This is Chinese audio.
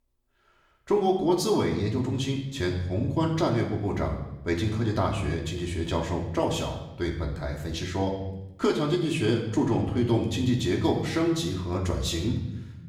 。中国国资委研究中心前宏观战略部部长。北京科技大学经济学教授赵晓对本台分析说：“克强经济学注重推动经济结构升级和转型